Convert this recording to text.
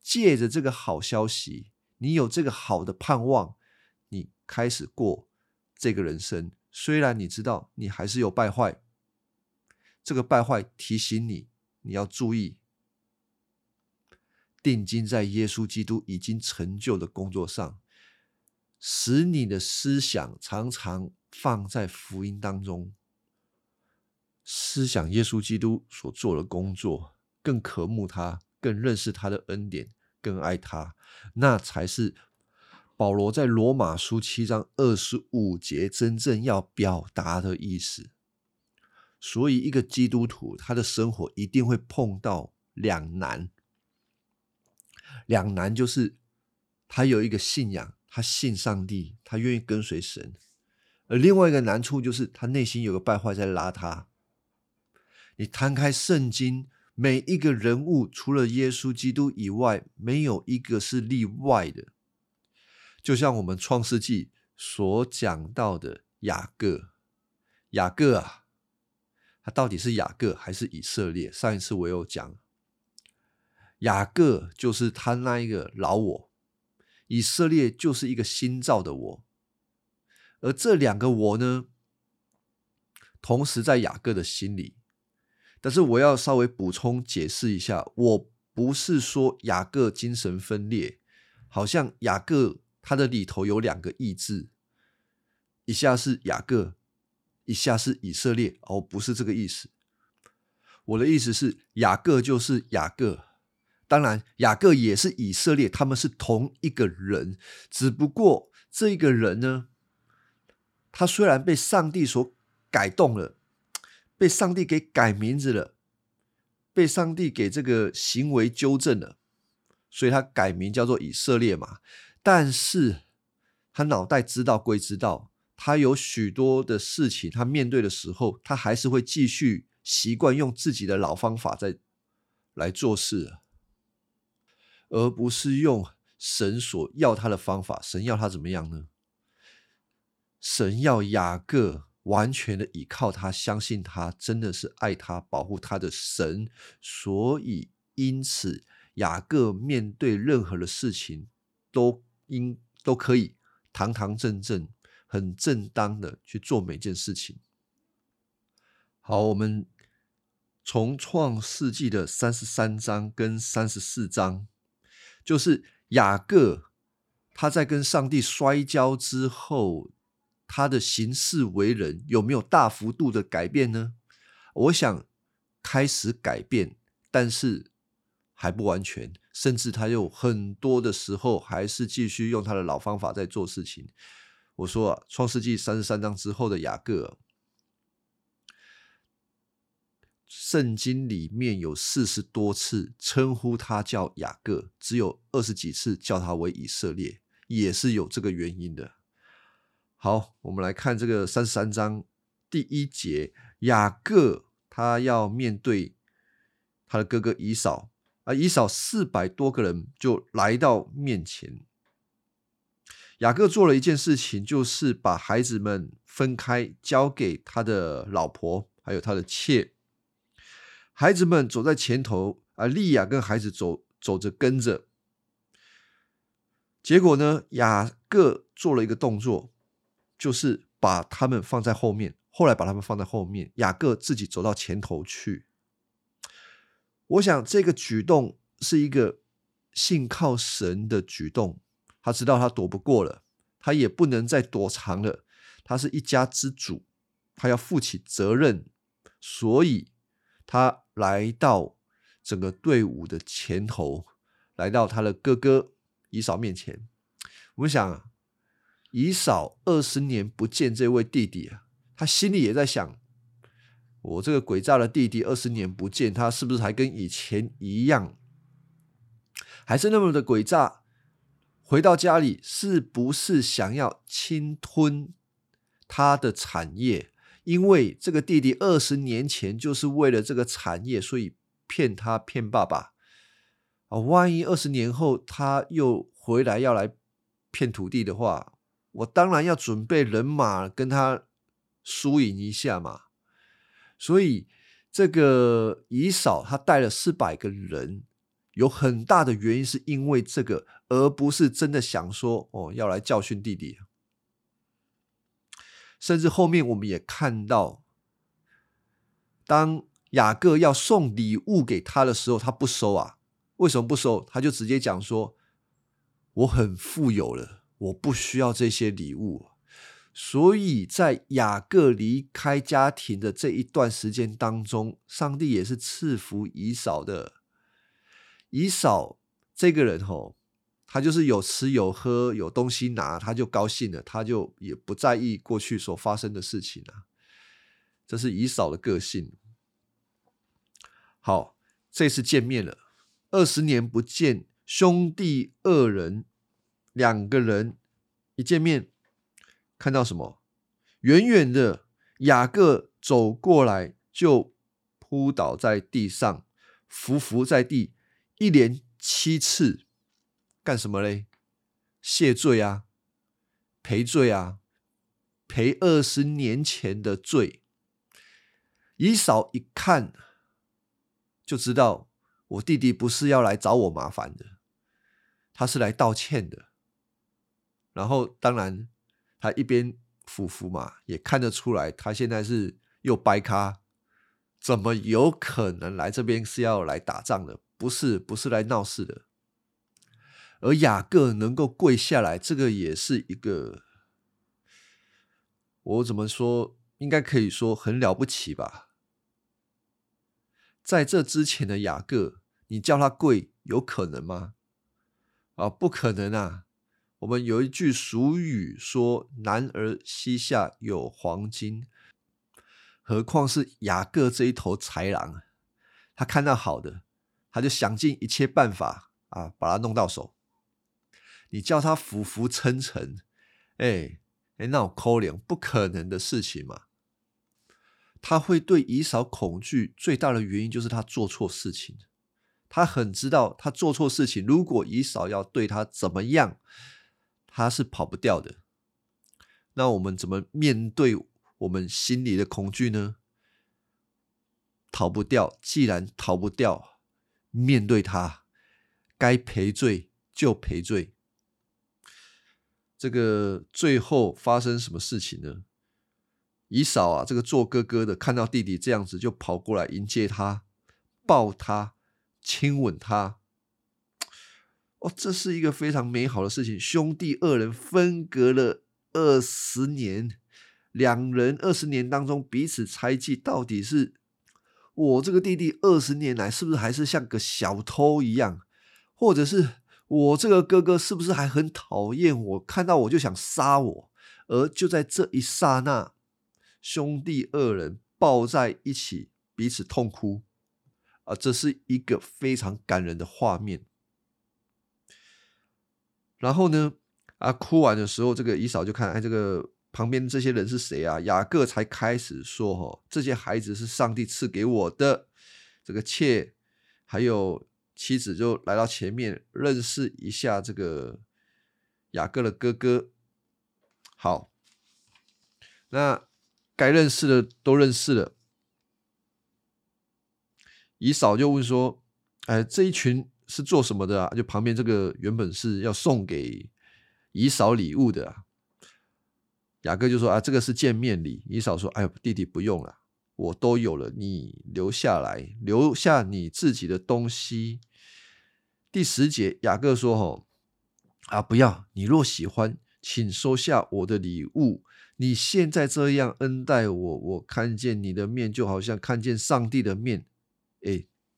借着这个好消息，你有这个好的盼望，你开始过这个人生。虽然你知道你还是有败坏，这个败坏提醒你，你要注意。定睛在耶稣基督已经成就的工作上，使你的思想常常放在福音当中，思想耶稣基督所做的工作，更渴慕他，更认识他的恩典，更爱他，那才是保罗在罗马书七章二十五节真正要表达的意思。所以，一个基督徒他的生活一定会碰到两难。两难就是他有一个信仰，他信上帝，他愿意跟随神；而另外一个难处就是他内心有个败坏在拉他。你摊开圣经，每一个人物除了耶稣基督以外，没有一个是例外的。就像我们创世纪所讲到的雅各，雅各啊，他到底是雅各还是以色列？上一次我有讲。雅各就是他那一个老我，以色列就是一个新造的我，而这两个我呢，同时在雅各的心里。但是我要稍微补充解释一下，我不是说雅各精神分裂，好像雅各它的里头有两个意志，一下是雅各，一下是以色列，哦，不是这个意思。我的意思是，雅各就是雅各。当然，雅各也是以色列，他们是同一个人。只不过这一个人呢，他虽然被上帝所改动了，被上帝给改名字了，被上帝给这个行为纠正了，所以他改名叫做以色列嘛。但是，他脑袋知道归知道，他有许多的事情，他面对的时候，他还是会继续习惯用自己的老方法在来做事。而不是用神所要他的方法，神要他怎么样呢？神要雅各完全的依靠他，相信他真的是爱他、保护他的神。所以，因此雅各面对任何的事情，都应都可以堂堂正正、很正当的去做每件事情。好，我们从创世纪的三十三章跟三十四章。就是雅各，他在跟上帝摔跤之后，他的行事为人有没有大幅度的改变呢？我想开始改变，但是还不完全，甚至他有很多的时候还是继续用他的老方法在做事情。我说啊，《创世纪》三十三章之后的雅各、啊。圣经里面有四十多次称呼他叫雅各，只有二十几次叫他为以色列，也是有这个原因的。好，我们来看这个三十三章第一节，雅各他要面对他的哥哥以嫂，而以嫂四百多个人就来到面前。雅各做了一件事情，就是把孩子们分开，交给他的老婆还有他的妾。孩子们走在前头而利亚跟孩子走走着跟着。结果呢，雅各做了一个动作，就是把他们放在后面。后来把他们放在后面，雅各自己走到前头去。我想这个举动是一个信靠神的举动。他知道他躲不过了，他也不能再躲藏了。他是一家之主，他要负起责任，所以他。来到整个队伍的前头，来到他的哥哥乙嫂面前。我们想，乙嫂二十年不见这位弟弟、啊，他心里也在想：我这个鬼诈的弟弟，二十年不见，他是不是还跟以前一样，还是那么的鬼诈？回到家里，是不是想要侵吞他的产业？因为这个弟弟二十年前就是为了这个产业，所以骗他骗爸爸啊！万一二十年后他又回来要来骗土地的话，我当然要准备人马跟他输赢一下嘛。所以这个姨嫂她带了四百个人，有很大的原因是因为这个，而不是真的想说哦要来教训弟弟。甚至后面我们也看到，当雅各要送礼物给他的时候，他不收啊？为什么不收？他就直接讲说：“我很富有了，我不需要这些礼物。”所以在雅各离开家庭的这一段时间当中，上帝也是赐福以扫的。以扫这个人、哦，吼。他就是有吃有喝有东西拿，他就高兴了，他就也不在意过去所发生的事情了、啊。这是以嫂的个性。好，这次见面了，二十年不见，兄弟二人两个人一见面，看到什么？远远的雅各走过来，就扑倒在地上，伏伏在地，一连七次。干什么嘞？谢罪啊，赔罪啊，赔二十年前的罪。姨嫂一看就知道，我弟弟不是要来找我麻烦的，他是来道歉的。然后，当然，他一边伏服嘛，也看得出来，他现在是又白咖，怎么有可能来这边是要来打仗的？不是，不是来闹事的。而雅各能够跪下来，这个也是一个，我怎么说？应该可以说很了不起吧。在这之前的雅各，你叫他跪，有可能吗？啊，不可能啊！我们有一句俗语说：“男儿膝下有黄金”，何况是雅各这一头豺狼，他看到好的，他就想尽一切办法啊，把他弄到手。你叫他浮浮沉沉，哎、欸、哎、欸，那我抠脸不可能的事情嘛。他会对乙少恐惧最大的原因就是他做错事情，他很知道他做错事情，如果乙少要对他怎么样，他是跑不掉的。那我们怎么面对我们心里的恐惧呢？逃不掉，既然逃不掉，面对他，该赔罪就赔罪。这个最后发生什么事情呢？姨嫂啊，这个做哥哥的看到弟弟这样子，就跑过来迎接他，抱他，亲吻他。哦，这是一个非常美好的事情。兄弟二人分隔了二十年，两人二十年当中彼此猜忌，到底是我这个弟弟二十年来是不是还是像个小偷一样，或者是？我这个哥哥是不是还很讨厌我？看到我就想杀我。而就在这一刹那，兄弟二人抱在一起，彼此痛哭。啊，这是一个非常感人的画面。然后呢？啊，哭完的时候，这个姨嫂就看，哎，这个旁边这些人是谁啊？雅各才开始说，哈、哦，这些孩子是上帝赐给我的。这个妾，还有。妻子就来到前面认识一下这个雅各的哥哥。好，那该认识的都认识了。姨嫂就问说：“哎，这一群是做什么的啊？”就旁边这个原本是要送给姨嫂礼物的、啊，雅各就说：“啊，这个是见面礼。”姨嫂说：“哎呦，弟弟不用了。”我都有了，你留下来，留下你自己的东西。第十节，雅各说：“哈啊，不要！你若喜欢，请收下我的礼物。你现在这样恩待我，我看见你的面，就好像看见上帝的面。哎